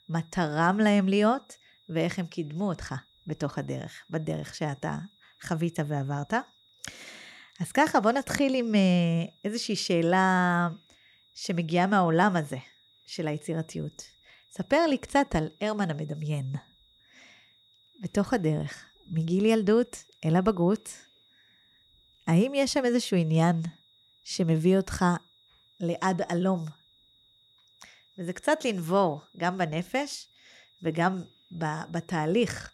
מה תרם להם להיות, ואיך הם קידמו אותך בתוך הדרך, בדרך שאתה חווית ועברת. אז ככה, בוא נתחיל עם איזושהי שאלה שמגיעה מהעולם הזה של היצירתיות. ספר לי קצת על הרמן המדמיין. בתוך הדרך, מגיל ילדות אל הבגרות, האם יש שם איזשהו עניין שמביא אותך לעד אלום? וזה קצת לנבור גם בנפש וגם